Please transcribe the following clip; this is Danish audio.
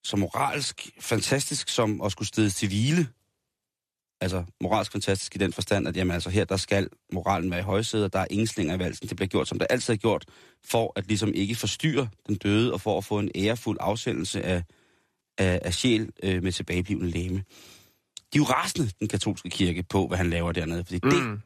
så moralsk fantastisk som at skulle stede til hvile. Altså moralsk fantastisk i den forstand, at jamen, altså, her der skal moralen være i højsæde, og der er ingen i valsen. Det bliver gjort, som det altid er gjort, for at ligesom ikke forstyrre den døde, og for at få en ærefuld afsendelse af, af, af sjæl øh, med tilbageblivende læme. De er jo rasende, den katolske kirke, på, hvad han laver dernede. Fordi mm. det,